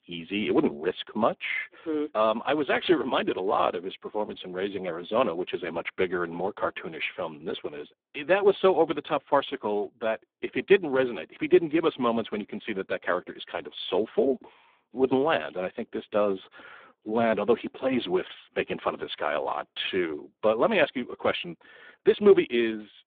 easy. It wouldn't risk much. Mm-hmm. Um, I was actually reminded a lot of his performance in Raising Arizona, which is a much bigger and more cartoonish film than this one is. That was so over the top farcical that. If it didn't resonate, if he didn't give us moments when you can see that that character is kind of soulful, it wouldn't land. And I think this does land, although he plays with making fun of this guy a lot too. But let me ask you a question. This movie is